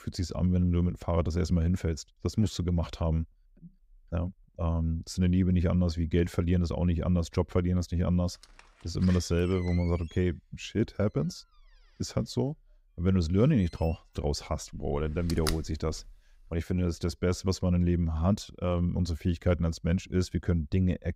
es an, wenn du mit dem Fahrrad das erstmal Mal hinfällst. Das musst du gemacht haben. Ja, ist in der Liebe nicht anders, wie Geld verlieren ist auch nicht anders, Job verlieren ist nicht anders. Das ist immer dasselbe, wo man sagt, okay, shit happens. Ist halt so. Aber wenn du das Learning nicht dra- draus hast, boah, dann, dann wiederholt sich das und ich finde, das, ist das Beste, was man im Leben hat, ähm, unsere Fähigkeiten als Mensch, ist, wir können Dinge